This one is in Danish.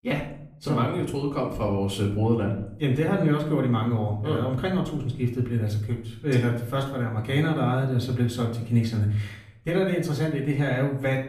Ja. Så mange jo troede kom fra vores bruderland. Jamen det har den jo også gjort i mange år. Ja, omkring årtusindskiftet blev det altså købt. Eller først var det amerikanere, der ejede det, og så blev det solgt til kineserne. Det der er det interessante i det her, er jo, hvad